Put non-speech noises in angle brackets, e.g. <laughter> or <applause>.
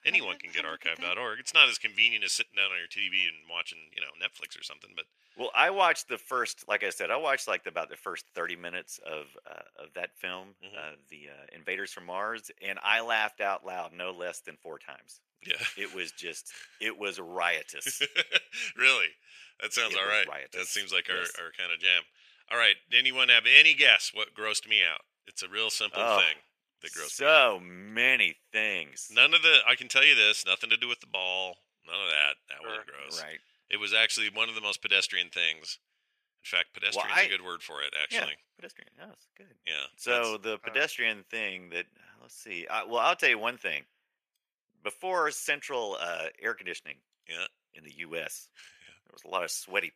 anyone can get archive.org it's not as convenient as sitting down on your tv and watching you know netflix or something but well i watched the first like i said i watched like the, about the first 30 minutes of, uh, of that film mm-hmm. uh, the uh, invaders from mars and i laughed out loud no less than four times yeah it was just it was riotous <laughs> really that sounds it all right riotous. that seems like yes. our, our kind of jam all right anyone have any guess what grossed me out it's a real simple oh, thing that grows. So back. many things. None of the, I can tell you this, nothing to do with the ball. None of that. That sure, was gross. Right. It was actually one of the most pedestrian things. In fact, pedestrian well, I, is a good word for it. Actually. Yeah, pedestrian. That's yes, good. Yeah. So the pedestrian uh, thing that, let's see. I, well, I'll tell you one thing before central uh, air conditioning. Yeah. In the U.S., yeah. there was a lot of sweaty